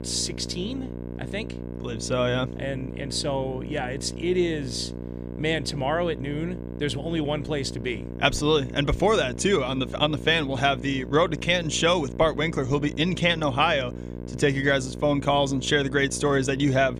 16 i think believe so yeah and and so yeah it's it is man tomorrow at noon there's only one place to be absolutely and before that too on the on the fan we'll have the road to canton show with bart winkler who'll be in canton ohio to take your guys' phone calls and share the great stories that you have